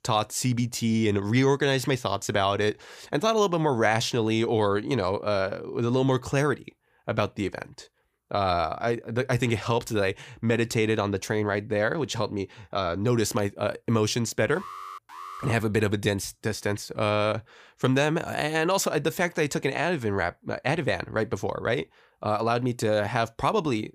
cbt and reorganized my thoughts about it and thought a little bit more rationally or you know uh, with a little more clarity about the event uh, I, I think it helped that i meditated on the train right there which helped me uh, notice my uh, emotions better and have a bit of a dense distance uh, from them. And also, uh, the fact that I took an Adivan uh, right before, right? Uh, allowed me to have probably,